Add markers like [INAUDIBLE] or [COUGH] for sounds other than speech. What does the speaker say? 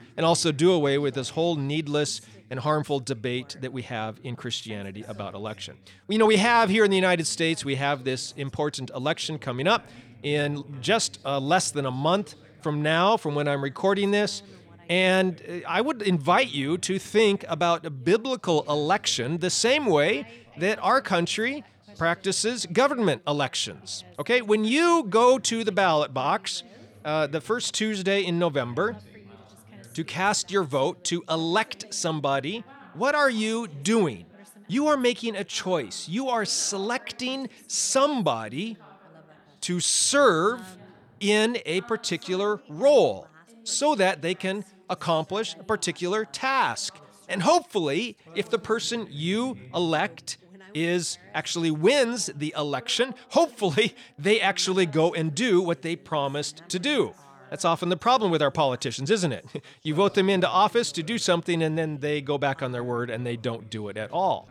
and also do away with this whole needless and harmful debate that we have in Christianity about election. You know, we have here in the United States, we have this important election coming up in just uh, less than a month from now, from when I'm recording this. And I would invite you to think about a biblical election the same way that our country. Practices government elections. Okay, when you go to the ballot box uh, the first Tuesday in November to cast your vote to elect somebody, what are you doing? You are making a choice. You are selecting somebody to serve in a particular role so that they can accomplish a particular task. And hopefully, if the person you elect is actually wins the election hopefully they actually go and do what they promised to do that's often the problem with our politicians isn't it [LAUGHS] you vote them into office to do something and then they go back on their word and they don't do it at all